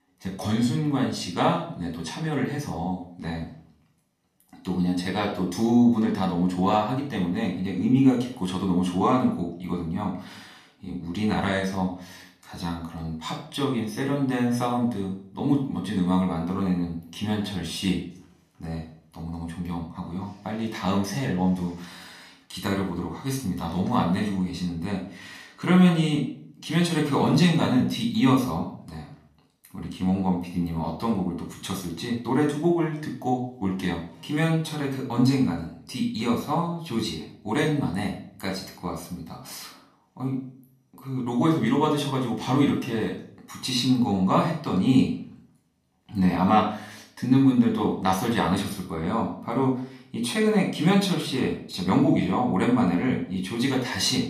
이제 권순관 씨가 네또 참여를 해서 네또 그냥 제가 또두 분을 다 너무 좋아하기 때문에 그냥 의미가 깊고 저도 너무 좋아하는 곡이거든요. 예, 우리나라에서 가장 그런 팝적인 세련된 사운드 너무 멋진 음악을 만들어내는 김현철 씨, 네 너무 너무 존경하고요. 빨리 다음 새 앨범도 기다려 보도록 하겠습니다. 너무 안 내주고 계시는데 그러면 이 김현철의 그 언젠가는 뒤 이어서 네, 우리 김홍범 피디님은 어떤 곡을 또 붙였을지 노래 두 곡을 듣고 올게요. 김현철의 그 언젠가는 뒤 이어서 조지의 오랜만에까지 듣고 왔습니다. 어이. 그 로고에서 위로 받으셔가지고, 바로 이렇게 붙이신 건가 했더니, 네, 아마 듣는 분들도 낯설지 않으셨을 거예요. 바로, 이 최근에 김현철 씨의 진짜 명곡이죠. 오랜만에를 이 조지가 다시